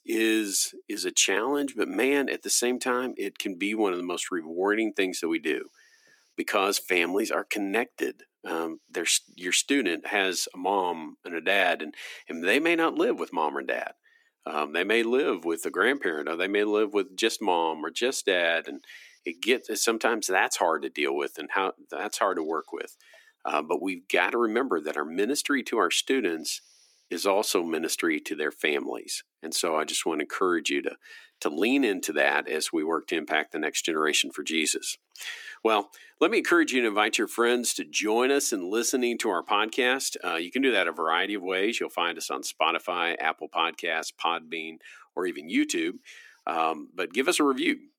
is is a challenge, but man, at the same time, it can be one of the most rewarding things that we do because families are connected. Um, There's your student has a mom and a dad, and, and they may not live with mom or dad. Um, they may live with a grandparent, or they may live with just mom or just dad, and it gets sometimes that's hard to deal with, and how that's hard to work with. Uh, but we've got to remember that our ministry to our students is also ministry to their families. And so I just want to encourage you to, to lean into that as we work to impact the next generation for Jesus. Well, let me encourage you to invite your friends to join us in listening to our podcast. Uh, you can do that a variety of ways. You'll find us on Spotify, Apple Podcasts, Podbean, or even YouTube. Um, but give us a review,